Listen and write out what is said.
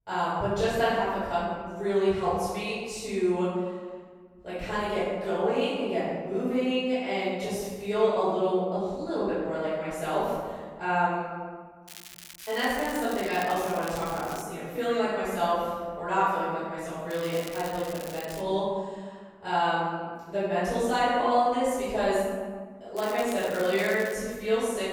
um, but just that half a cup really helped me to like kind of get going and get moving and just feel a little a little bit more like myself um, and that's kind of something else I also want to talk about is, you know, feeling like myself or not feeling like myself really. And kind of like the mental, um, the mental side of all of this, because like I said earlier, to feel sick